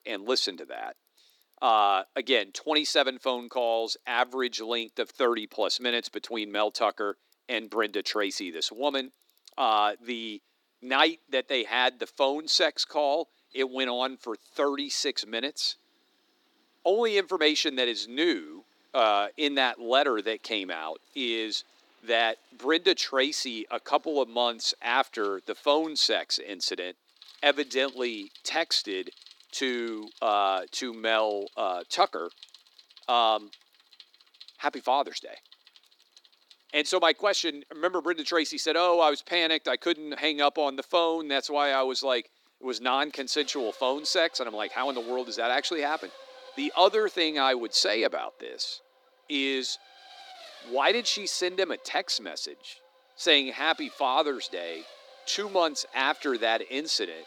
and listen to that uh, again, 27 phone calls, average length of 30 plus minutes between Mel Tucker and Brenda Tracy, this woman. Uh, the night that they had the phone sex call, it went on for 36 minutes. Only information that is new. Uh, in that letter that came out is that Brenda Tracy, a couple of months after the phone sex incident, evidently texted to uh, to Mel uh, Tucker, um, Happy Father's Day. And so my question, remember Brenda Tracy said, oh, I was panicked. I couldn't hang up on the phone. That's why I was like it was non-consensual phone sex. And I'm like, how in the world does that actually happen? The other thing I would say about this, is why did she send him a text message saying "Happy Father's Day" two months after that